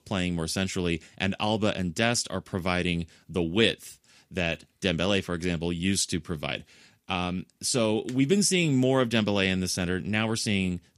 playing more centrally, and Alba and Dest are providing the width that Dembele, for example, used to provide. Um, so, we've been seeing more of Dembele in the center. Now we're seeing